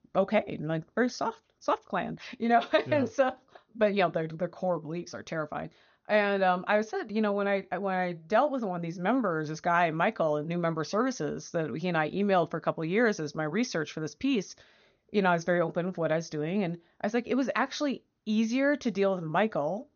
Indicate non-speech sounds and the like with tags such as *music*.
okay, like very soft soft clan, you know. Yeah. *laughs* and so, but you know, their their core beliefs are terrifying. And um, I said, you know, when I when I dealt with one of these members, this guy, Michael, in New Member Services, that he and I emailed for a couple of years as my research for this piece, you know, I was very open with what I was doing. And I was like, it was actually easier to deal with Michael